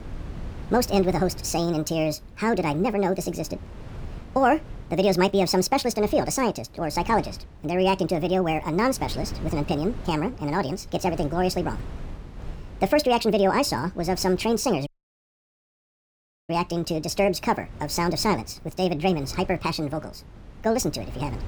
Most end with a host saying in tears, How did I never know this existed? Or the videos might be of some specialist in a field a scientist or psychologist and they're reacting to a video where a non specialist with an opinion camera and an audience gets everything gloriously wrong. the first reaction video i saw was of some trained singers reacting to disturb's cover of sound of silence with david draymond's hyper passioned vocals go listen to it if you haven't